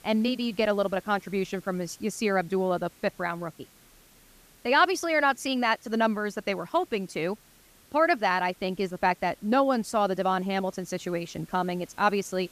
And maybe you'd get a little bit of contribution from Yasir Abdullah, the fifth round rookie. They obviously are not seeing that to the numbers that they were hoping to. Part of that, I think, is the fact that no one saw the Devon Hamilton situation coming. It's obviously